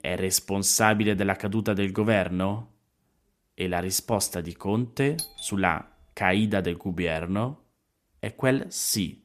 è responsabile della caduta del governo? E la risposta di Conte sulla caida del governo è quel sì,